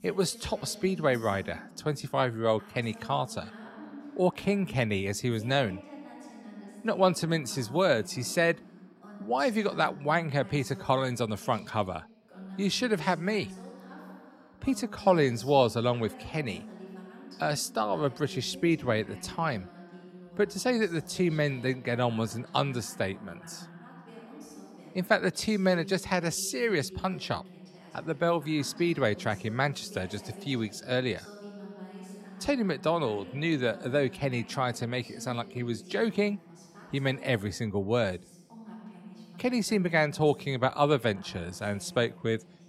It was top speedway rider, twenty five year old Kenny Carter, or King Kenny as he was known. Not one to mince his words, he said, Why have you got that wanker Peter Collins on the front cover? You should have had me. Peter Collins was, along with Kenny, a star of British Speedway at the time, but to say that the two men didn't get on was an understatement. In fact, the two men had just had a serious punch-up at the Bellevue Speedway track in Manchester just a few weeks earlier. Tony McDonald knew that although Kenny tried to make it sound like he was joking, he meant every single word. Kenny soon began talking about other ventures and spoke with